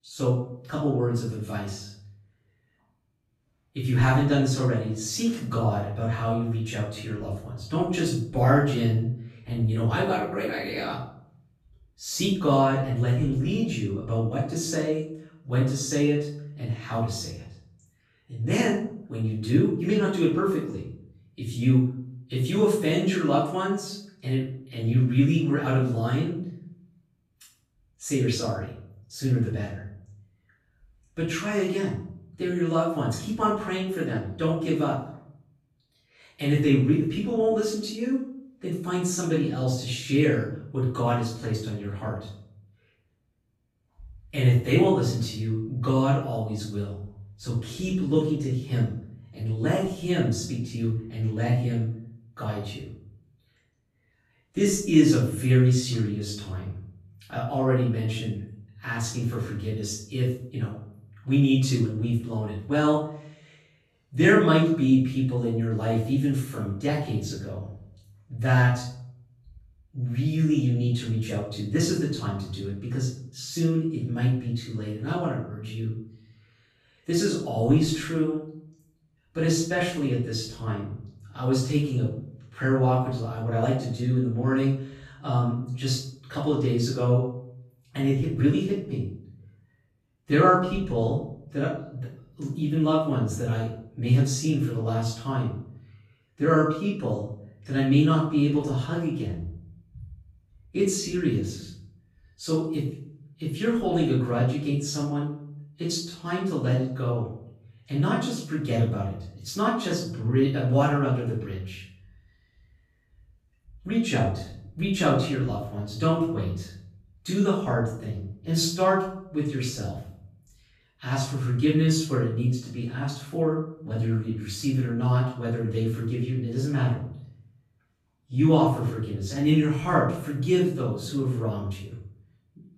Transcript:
so, couple words of advice. If you haven't done this already, seek God about how you reach out to your loved ones. Don't just barge in and, you know, I've got a great idea. Seek God and let him lead you about what to say, when to say it and how to say it. And then when you do, you may not do it perfectly. If you, if you offend your loved ones and it, and you really were out of line, say you're sorry sooner the better, but try again they're your loved ones keep on praying for them don't give up and if they re- if people won't listen to you then find somebody else to share what god has placed on your heart and if they won't listen to you god always will so keep looking to him and let him speak to you and let him guide you this is a very serious time i already mentioned asking for forgiveness if you know we need to and we've blown it well there might be people in your life even from decades ago that really you need to reach out to this is the time to do it because soon it might be too late and i want to urge you this is always true but especially at this time i was taking a prayer walk which is what i like to do in the morning um, just a couple of days ago and it hit, really hit me there are people that, are, even loved ones that I may have seen for the last time. There are people that I may not be able to hug again. It's serious. So if, if you're holding a grudge against someone, it's time to let it go and not just forget about it. It's not just bri- water under the bridge. Reach out, reach out to your loved ones. Don't wait. Do the hard thing and start with yourself. Ask for forgiveness where it needs to be asked for, whether you receive it or not, whether they forgive you, and it doesn't matter. You offer forgiveness and in your heart, forgive those who have wronged you,